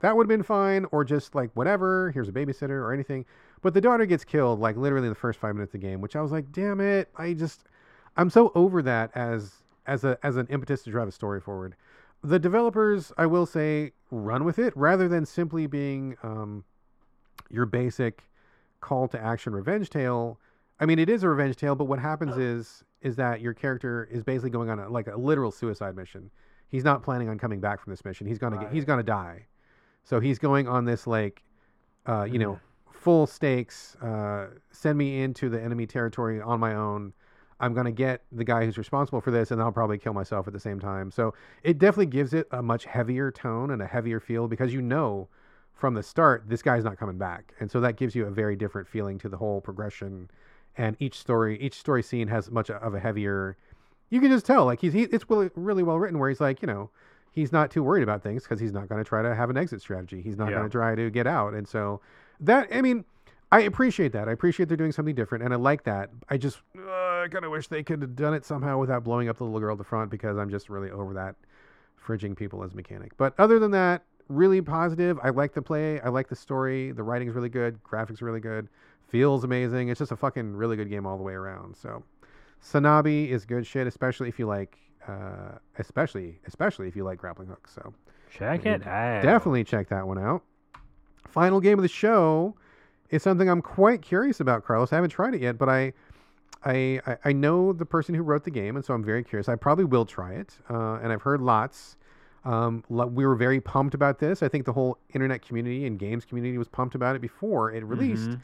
That would have been fine, or just like, whatever, here's a babysitter or anything. But the daughter gets killed, like literally the first five minutes of the game, which I was like, damn it. I just I'm so over that as as a as an impetus to drive a story forward. The developers, I will say run with it rather than simply being um, your basic call to action revenge tale i mean it is a revenge tale but what happens uh, is is that your character is basically going on a, like a literal suicide mission he's not planning on coming back from this mission he's gonna right. get he's gonna die so he's going on this like uh, you yeah. know full stakes uh, send me into the enemy territory on my own I'm gonna get the guy who's responsible for this and I'll probably kill myself at the same time so it definitely gives it a much heavier tone and a heavier feel because you know from the start this guy's not coming back and so that gives you a very different feeling to the whole progression and each story each story scene has much of a heavier you can just tell like he's he it's really, really well written where he's like you know he's not too worried about things because he's not going to try to have an exit strategy he's not yeah. gonna try to get out and so that I mean, I appreciate that. I appreciate they're doing something different, and I like that. I just uh, kind of wish they could have done it somehow without blowing up the little girl at the front, because I'm just really over that fridging people as a mechanic. But other than that, really positive. I like the play. I like the story. The writing is really good. Graphics really good. Feels amazing. It's just a fucking really good game all the way around. So, Sanabi is good shit, especially if you like, uh, especially especially if you like grappling hooks. So check it. out. Definitely check that one out. Final game of the show. It's something I'm quite curious about, Carlos. I haven't tried it yet, but I, I, I know the person who wrote the game, and so I'm very curious. I probably will try it, uh, and I've heard lots. Um, we were very pumped about this. I think the whole internet community and games community was pumped about it before it released.